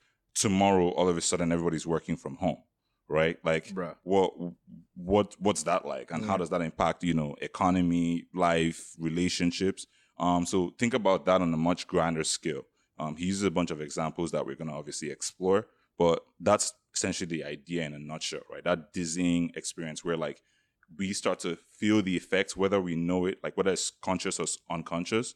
Tomorrow, all of a sudden, everybody's working from home, right? Like, Bruh. what what what's that like? And yeah. how does that impact you know economy, life, relationships? Um, so think about that on a much grander scale. Um, he uses a bunch of examples that we're gonna obviously explore, but that's essentially the idea in a nutshell, right? That dizzying experience where like, we start to feel the effects whether we know it like whether it's conscious or unconscious